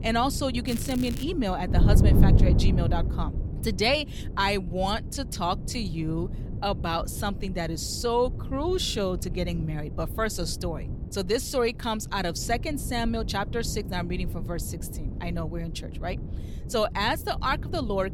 And also, you can send me an email at thehusbandfactory@gmail.com. At Today, I want to talk to you about something that is so crucial to getting married. But first, a story. So this story comes out of second Samuel chapter six. Now I'm reading from verse 16. I know we're in church, right? So as the ark of the Lord